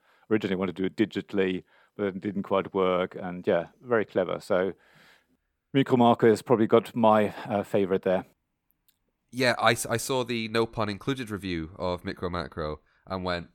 originally wanted to do it digitally, but it didn't quite work. And yeah, very clever. So Michael Marker has probably got my uh, favorite there. Yeah, I, I saw the no pun included review of Micro Macro and went,